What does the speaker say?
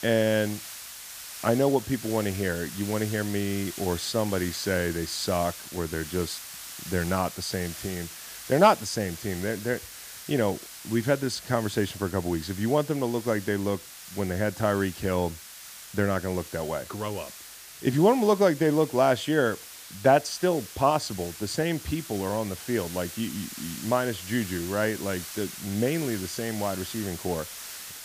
and I know what people want to hear. You want to hear me or somebody say they suck, or they're just—they're not the same team. They're not the same team. they are they you know—we've had this conversation for a couple of weeks. If you want them to look like they looked when they had Tyree Hill, they're not going to look that way. Grow up. If you want them to look like they looked last year, that's still possible. The same people are on the field, like you, you, you, minus Juju, right? Like the mainly the same wide receiving core